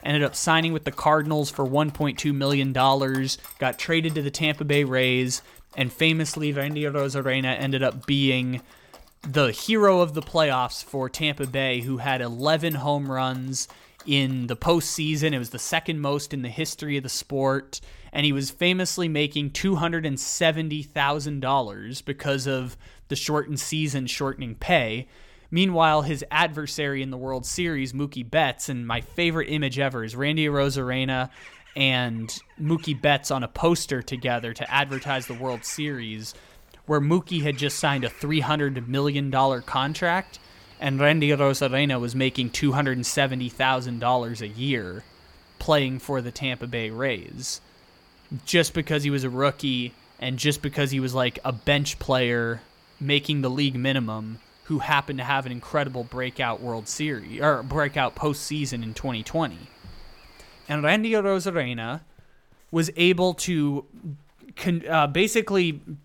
ended up signing with the Cardinals for one point two million dollars, got traded to the Tampa Bay Rays, and famously, Randy Rosarena ended up being. The hero of the playoffs for Tampa Bay, who had 11 home runs in the postseason, it was the second most in the history of the sport, and he was famously making two hundred and seventy thousand dollars because of the shortened season, shortening pay. Meanwhile, his adversary in the World Series, Mookie Betts, and my favorite image ever is Randy Rosarena and Mookie Betts on a poster together to advertise the World Series. Where Mookie had just signed a three hundred million dollar contract, and Randy Rosarena was making two hundred and seventy thousand dollars a year, playing for the Tampa Bay Rays, just because he was a rookie, and just because he was like a bench player making the league minimum, who happened to have an incredible breakout World Series or breakout postseason in twenty twenty, and Randy Rosarena was able to. Uh, basically,